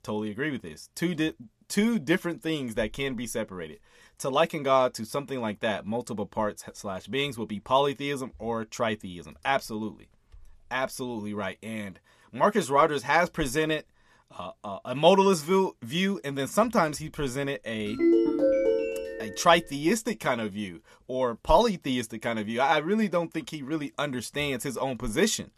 agree with this. Two. Di- Two different things that can be separated to liken God to something like that. Multiple parts slash beings would be polytheism or tritheism. Absolutely, absolutely right. And Marcus Rogers has presented uh, a, a modalist view, view, and then sometimes he presented a a tritheistic kind of view or polytheistic kind of view. I really don't think he really understands his own position.